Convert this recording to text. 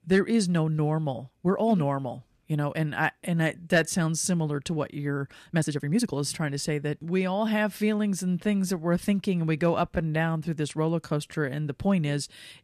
There is no normal. We're all mm-hmm. normal. You know, and I and I, that sounds similar to what your message of your musical is trying to say—that we all have feelings and things that we're thinking, and we go up and down through this roller coaster. And the point is, it's all